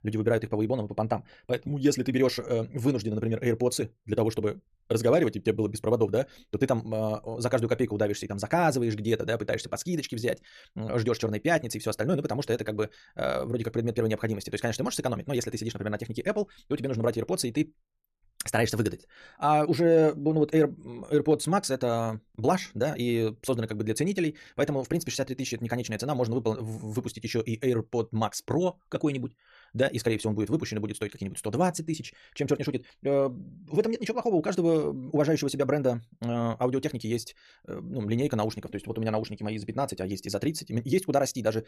Люди выбирают их по вайбонам и по понтам. Поэтому, если ты берешь э, вынужденно например, AirPods для того, чтобы разговаривать, и тебе было без проводов, да, то ты там э, за каждую копейку удавишься и там заказываешь где-то, да, пытаешься по скидочке взять, ждешь Черной пятницы и все остальное. Ну, потому что это как бы э, вроде как предмет первой необходимости. То есть, конечно, ты можешь сэкономить, но если ты сидишь, например, на технике Apple, то тебе нужно брать Airpods, и ты стараешься выгадать. А уже ну, вот Air, AirPods Max – это блаш, да, и созданы как бы для ценителей, поэтому, в принципе, 63 тысячи – это не конечная цена, можно выпло- выпустить еще и AirPods Max Pro какой-нибудь. Да, и скорее всего он будет выпущен и будет стоить какие-нибудь 120 тысяч, чем черт не шутит. В этом нет ничего плохого. У каждого уважающего себя бренда Uh, аудиотехники есть ну, Линейка наушников То есть вот у меня наушники мои за 15 А есть и за 30 Есть куда расти даже